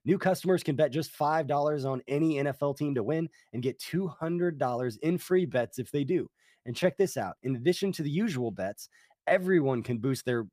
New customers can bet just $5 on any NFL team to win and get $200 in free bets if they do. And check this out. In addition to the usual bets, everyone can boost their